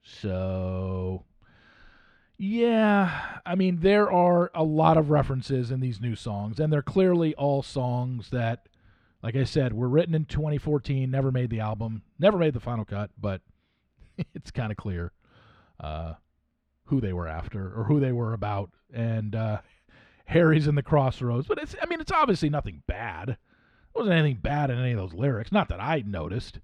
So, yeah, I mean, there are a lot of references in these new songs, and they're clearly all songs that, like I said, were written in 2014, never made the album, never made the final cut, but it's kind of clear uh, who they were after or who they were about. And uh, Harry's in the Crossroads, but it's, I mean, it's obviously nothing bad. Wasn't anything bad in any of those lyrics? Not that I noticed.